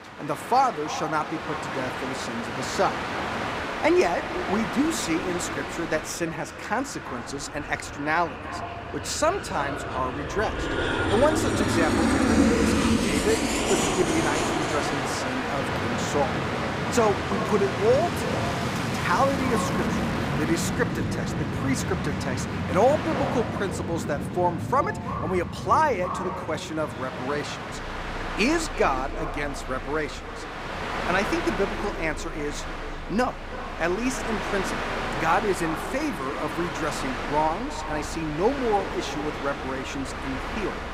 and the Father shall not be put to death for the sins of the Son. And yet, we do see in Scripture that sin has consequences and externalities, which sometimes are redressed. And one such example given is King David, with the Gibeonites redressing the sin of King Saul. So we put it all together the totality of Scripture, the descriptive text, the prescriptive text, and all biblical principles that form from it, and we apply it to the question of reparations. Is God against reparations? And I think the biblical answer is no. At least in principle, God is in favor of redressing wrongs, and I see no moral issue with reparations in theory.